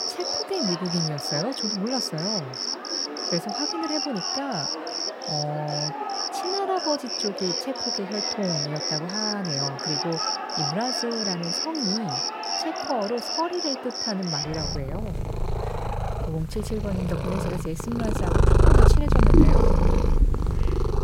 체코계 미국인이었어요. 저도 몰랐어요. 그래서 확인을 해보니까, 어, 친할아버지 쪽이 체코계 혈통이었다고 하네요. 그리고 이 브라즈라는 성이 체코어로 서리를 뜻하는 말이라고 해요. 9077번님 덕분에 제가 제이슨 브라즈하고 조금 더 친해졌는데요.